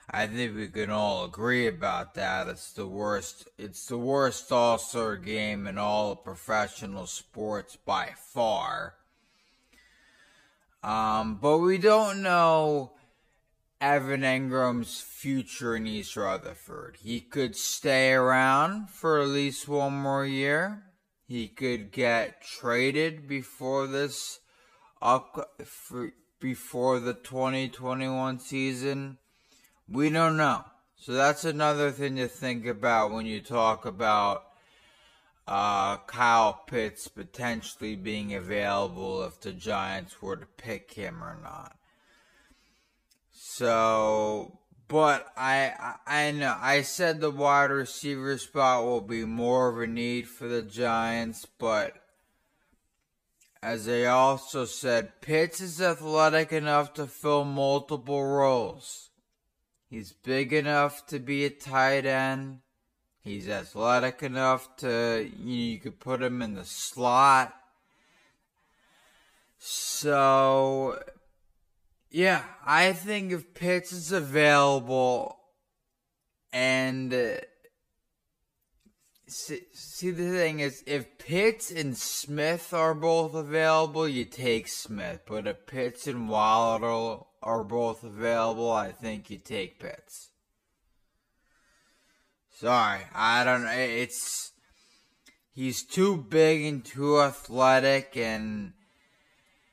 I think we can all agree about that. It's the worst. It's the worst all-star game in all the professional sports by far. Um, but we don't know Evan Engram's future in East Rutherford. He could stay around for at least one more year. He could get traded before this up before the twenty twenty one season. We don't know. So that's another thing to think about when you talk about uh, Kyle Pitts potentially being available if the Giants were to pick him or not. So, but I I know, I said the wide receiver spot will be more of a need for the Giants, but as I also said, Pitts is athletic enough to fill multiple roles. He's big enough to be a tight end. He's athletic enough to, you know, you could put him in the slot. So, yeah, I think if Pitts is available, and see, see the thing is, if Pitts and Smith are both available, you take Smith, but if Pitts and Waller are both available, I think you take Pitts. Sorry, I don't know, it's, he's too big and too athletic, and